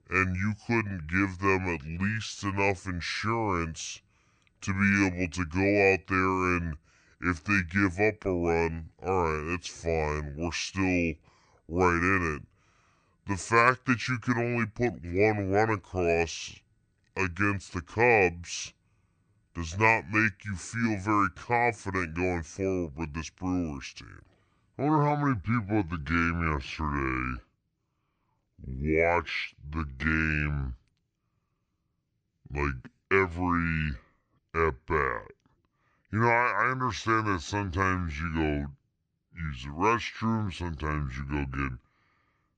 and you couldn't give them at least enough insurance. To be able to go out there and if they give up a run, all right, it's fine. We're still right in it. The fact that you can only put one run across against the Cubs does not make you feel very confident going forward with this Brewers team. I wonder how many people at the game yesterday watched the game like every at bat. You know, I understand that sometimes you go use the restroom, sometimes you go get